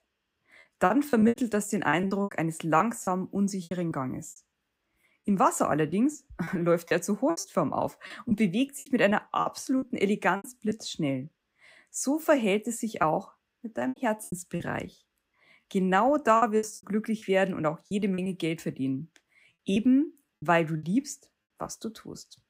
dann vermittelt das den Eindruck eines langsamen, unsicheren Ganges. Im Wasser allerdings läuft er zu Holstform auf und bewegt sich mit einer absoluten Eleganz blitzschnell. So verhält es sich auch mit deinem Herzensbereich. Genau da wirst du glücklich werden und auch jede Menge Geld verdienen eben weil du liebst, was du tust.